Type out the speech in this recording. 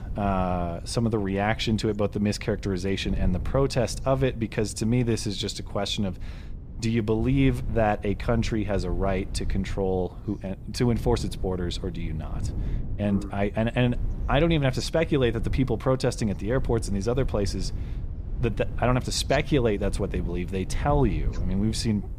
some of the reaction to it both the mischaracterization and the protest of it because to me this is just a question of do you believe that a country has a right to control who to enforce its borders or do you not and mm-hmm. i and, and i don't even have to speculate that the people protesting at the airports and these other places that the, i don't have to speculate that's what they believe they tell you i mean we've seen